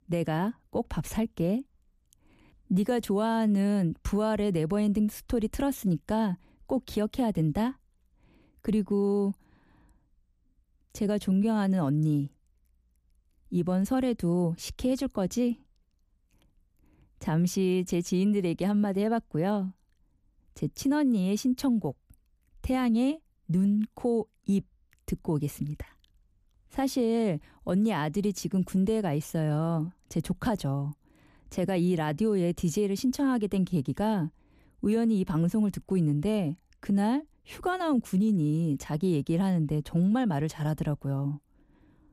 내가 꼭밥 살게. 네가 좋아하는 부활의 네버엔딩 스토리 틀었으니까 꼭 기억해야 된다. 그리고 제가 존경하는 언니 이번 설에도 시켜 해줄 거지. 잠시 제 지인들에게 한마디 해봤고요. 제 친언니의 신청곡 태양의 눈코 듣고 오겠습니다. 사실 언니 아들이 지금 군대에 가 있어요. 제 조카죠. 제가 이 라디오에 디제이를 신청하게 된 계기가 우연히 이 방송을 듣고 있는데 그날 휴가 나온 군인이 자기 얘기를 하는데 정말 말을 잘하더라고요.